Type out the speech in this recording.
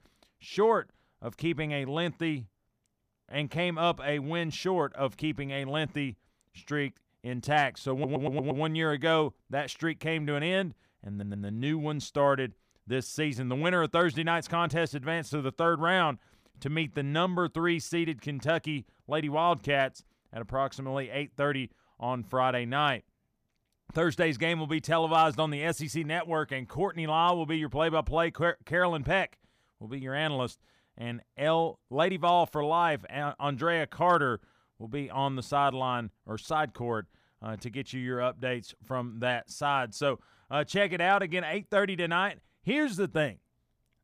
short of keeping a lengthy and came up a win short of keeping a lengthy streak intact. So one year ago that streak came to an end and the new one started this season. The winner of Thursday night's contest advanced to the third round to meet the number 3 seeded Kentucky Lady Wildcats at approximately 8:30 on Friday night. Thursday's game will be televised on the SEC Network, and Courtney Law will be your play-by-play. Car- Carolyn Peck will be your analyst, and L- Lady Vol for Life a- Andrea Carter will be on the sideline or side court uh, to get you your updates from that side. So uh, check it out again, 8:30 tonight. Here's the thing: